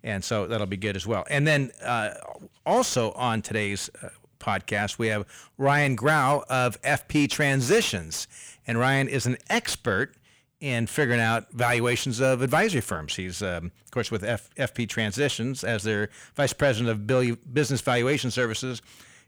And so that'll be good as well. And then uh, also on today's podcast, we have Ryan Grau of FP Transitions. And Ryan is an expert and figuring out valuations of advisory firms he's um, of course with F- fp transitions as their vice president of Bill- business valuation services